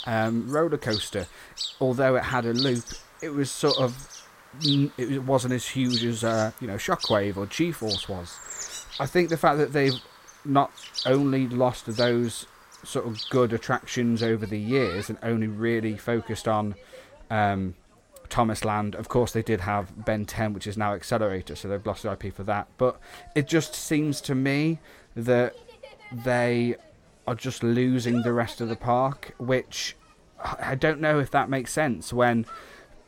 roller coaster although it had a loop it was sort of it wasn't as huge as uh, you know shockwave or g-force was i think the fact that they've not only lost those sort of good attractions over the years and only really focused on um Thomas Land of course they did have Ben 10 which is now accelerator so they've lost the IP for that but it just seems to me that they are just losing the rest of the park which I don't know if that makes sense when